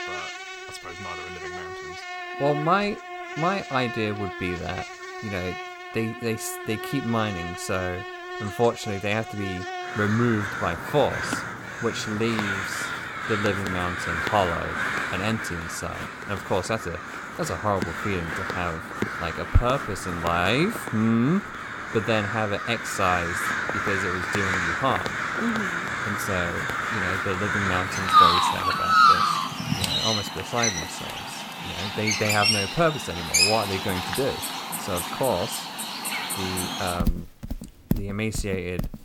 but I suppose neither are living mountains. Well, my my idea would be that, you know, they they they keep mining, so unfortunately they have to be removed by force, which leaves the living mountain hollow and empty inside. And of course, that's a that's a horrible feeling to have like a purpose in life, hmm, but then have it excised because it was doing you harm. Mm-hmm. And so you know the living mountains very sad about this you know almost beside themselves you know they they have no purpose anymore what are they going to do so of course the um the emaciated